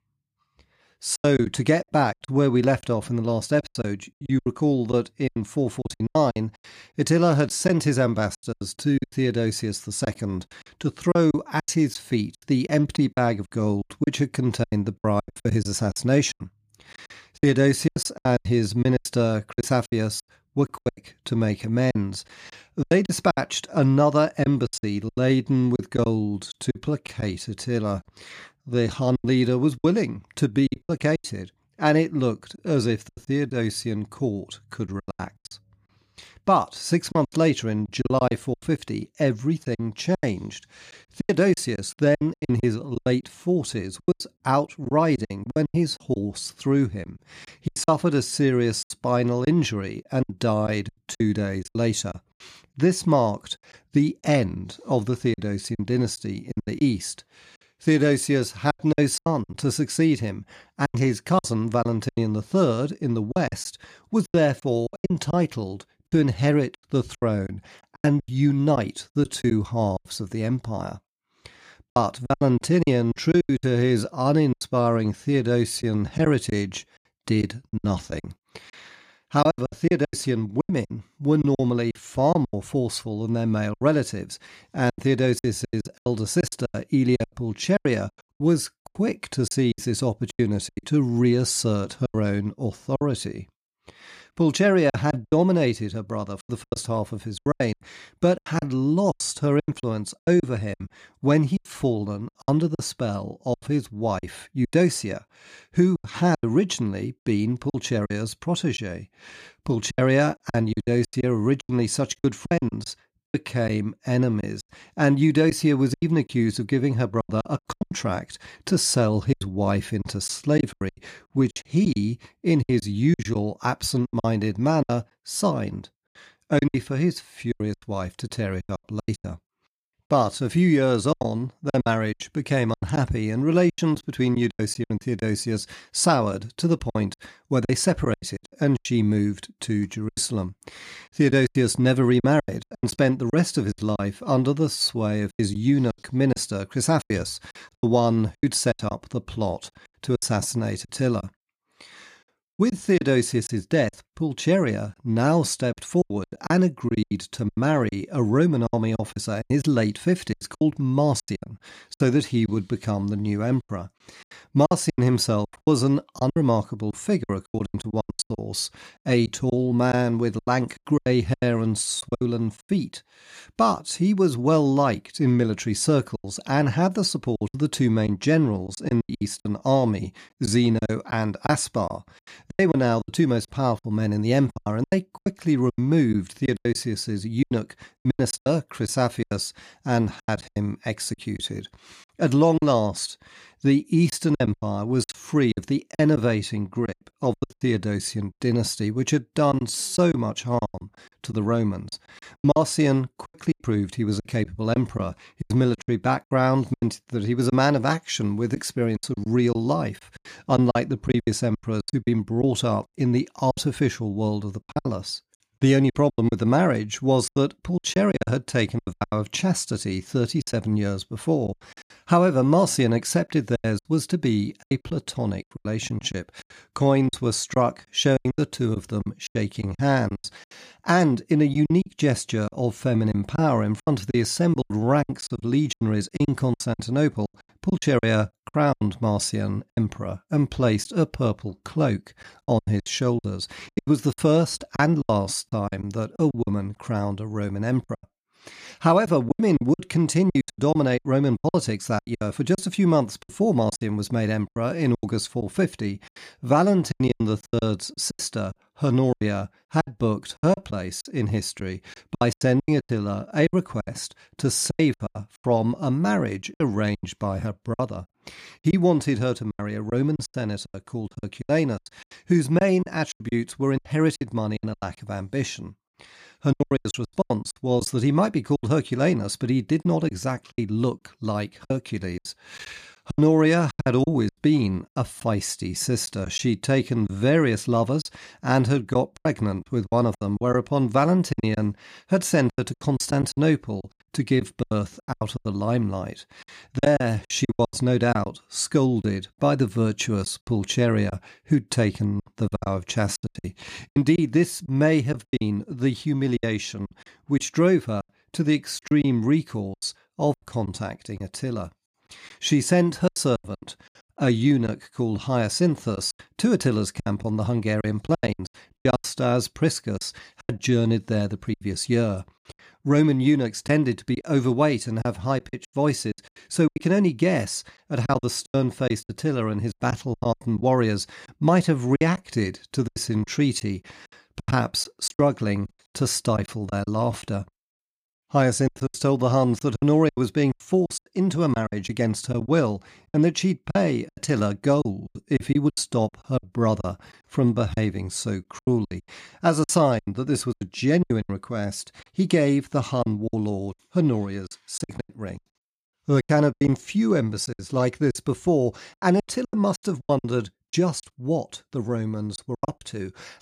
So, to get back to where we left off in the last episode, you recall that in 449, Attila had sent his ambassadors to Theodosius II to throw at his feet the empty bag of gold which had contained the bribe for his assassination. Theodosius and his minister, Chrysaphius, were quick to make amends they dispatched another embassy laden with gold to placate attila the hun leader was willing to be placated and it looked as if the theodosian court could relax but six months later in july 450 everything changed. Theodosius, then in his late 40s, was out riding when his horse threw him. He suffered a serious spinal injury and died two days later. This marked the end of the Theodosian dynasty in the East. Theodosius had no son to succeed him, and his cousin Valentinian III in the West was therefore entitled to inherit the throne and unite the two halves of the Empire. But Valentinian, true to his uninspiring Theodosian heritage, did nothing. However, Theodosian women were normally far more forceful than their male relatives, and Theodosius' elder sister, Elia Pulcheria, was quick to seize this opportunity to reassert her own authority. Pulcheria had dominated her brother for the first half of his reign, but had lost her influence over him when he'd fallen under the spell of his wife Eudocia, who had originally been Pulcheria's protege. Pulcheria and Eudocia originally such good friends. Became enemies, and Eudocia was even accused of giving her brother a contract to sell his wife into slavery, which he, in his usual absent minded manner, signed, only for his furious wife to tear it up later. But a few years on, their marriage became unhappy, and relations between Eudocia and Theodosius soured to the point where they separated and she moved to Jerusalem. Theodosius never remarried and spent the rest of his life under the sway of his eunuch minister, Chrysaphius, the one who'd set up the plot to assassinate Attila. With Theodosius' death, Pulcheria now stepped forward and agreed to marry a Roman army officer in his late 50s called Marcian so that he would become the new emperor marcian himself was an unremarkable figure according to one source a tall man with lank grey hair and swollen feet but he was well liked in military circles and had the support of the two main generals in the eastern army zeno and aspar they were now the two most powerful men in the empire and they quickly removed theodosius's eunuch minister chrysaphius and had him executed at long last the Eastern Empire was free of the enervating grip of the Theodosian dynasty, which had done so much harm to the Romans. Marcian quickly proved he was a capable emperor. His military background meant that he was a man of action with experience of real life, unlike the previous emperors who'd been brought up in the artificial world of the palace. The only problem with the marriage was that Pulcheria had taken a vow of chastity thirty seven years before. However, Marcian accepted theirs was to be a platonic relationship. Coins were struck showing the two of them shaking hands. And in a unique gesture of feminine power in front of the assembled ranks of legionaries in Constantinople, Pulcheria crowned Marcian emperor and placed a purple cloak on his shoulders. It was the first and last time that a woman crowned a Roman emperor. However, women would continue to dominate Roman politics that year, for just a few months before Marcian was made emperor in August 450, Valentinian III's sister, Honoria, had booked her place in history by sending Attila a request to save her from a marriage arranged by her brother. He wanted her to marry a Roman senator called Herculanus, whose main attributes were inherited money and a lack of ambition. Honoria's response was that he might be called Herculanus, but he did not exactly look like Hercules. Honoria had always been a feisty sister. She'd taken various lovers and had got pregnant with one of them, whereupon Valentinian had sent her to Constantinople to give birth out of the limelight. There she was, no doubt, scolded by the virtuous Pulcheria, who'd taken the vow of chastity. Indeed, this may have been the humiliation which drove her to the extreme recourse of contacting Attila. She sent her servant, a eunuch called Hyacinthus, to Attila's camp on the Hungarian plains, just as Priscus had journeyed there the previous year. Roman eunuchs tended to be overweight and have high pitched voices, so we can only guess at how the stern faced Attila and his battle hardened warriors might have reacted to this entreaty, perhaps struggling to stifle their laughter. Hyacinthus told the Huns that Honoria was being forced into a marriage against her will, and that she'd pay Attila gold if he would stop her brother from behaving so cruelly. As a sign that this was a genuine request, he gave the Hun warlord Honoria's signet ring. There can have been few embassies like this before, and Attila must have wondered. Just what the Romans were up to,